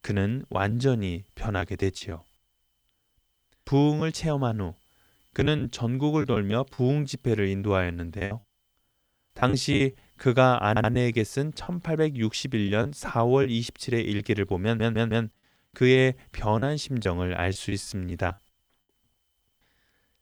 그는 완전히 변하게 되지요. 부흥을 체험한 후, 그는 전국을 돌며 부흥 집회를 인도하였는데요. 당시 그가 아내에게 쓴 1861년 4월 27일의 일기를 보면 그의 변한 심정을 알수 있습니다.